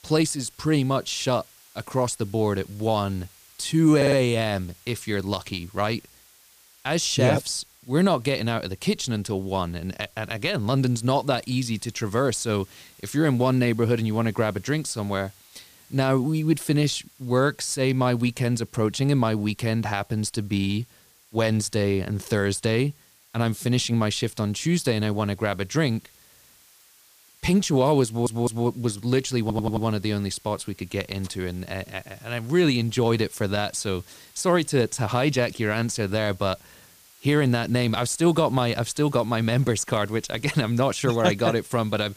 places pretty much shut across the board at one two a.m if you're lucky right as chefs yep. we're not getting out of the kitchen until one and, and again london's not that easy to traverse so if you're in one neighborhood and you want to grab a drink somewhere now we would finish work say my weekend's approaching and my weekend happens to be wednesday and thursday and i'm finishing my shift on tuesday and i want to grab a drink Ping was was literally one of the only spots we could get into, and and I really enjoyed it for that. So sorry to, to hijack your answer there, but hearing that name, I've still got my I've still got my members card, which again I'm not sure where I got it from, but I've